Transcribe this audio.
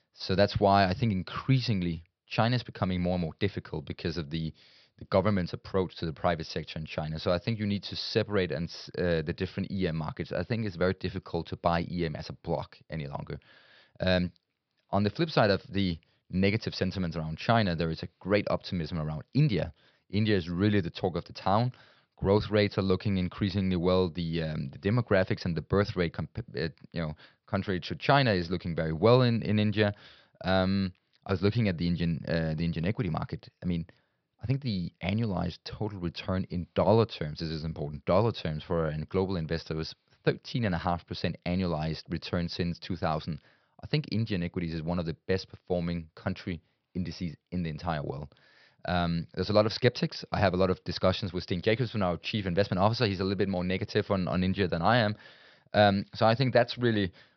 so that's why I think increasingly. China is becoming more and more difficult because of the, the government's approach to the private sector in China. So I think you need to separate and uh, the different EM markets. I think it's very difficult to buy EM as a block any longer. Um, on the flip side of the negative sentiments around China, there is a great optimism around India. India is really the talk of the town. Growth rates are looking increasingly well. The, um, the demographics and the birth rate, comp- uh, you know, contrary to China, is looking very well in in India. Um, i was looking at the indian, uh, the indian equity market i mean i think the annualized total return in dollar terms this is important dollar terms for a global investor was 13.5% annualized return since 2000 i think indian equities is one of the best performing country indices in the entire world um, there's a lot of skeptics i have a lot of discussions with steve Jacobson, our chief investment officer he's a little bit more negative on, on india than i am um, so i think that's really